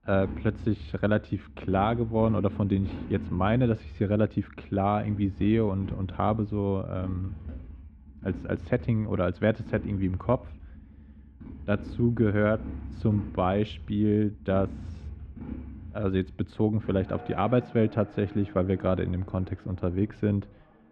Äh, plötzlich relativ klar geworden oder von denen ich jetzt meine, dass ich sie relativ klar irgendwie sehe und, und habe so ähm, als, als Setting oder als Werteset irgendwie im Kopf. Dazu gehört zum Beispiel, dass, also jetzt bezogen vielleicht auf die Arbeitswelt tatsächlich, weil wir gerade in dem Kontext unterwegs sind,